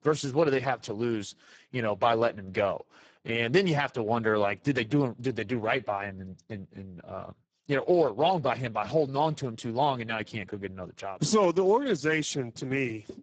versus what do they have to lose you know by letting him go and then you have to wonder like did they do did they do right by him and um uh you know or wronged by him by holding on to him too long and now he can't go get another job so the organization to me